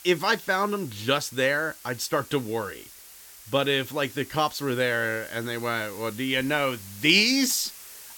if I found them just there, I'd start to worry. But if like the cops were there and they went, well, do you know these?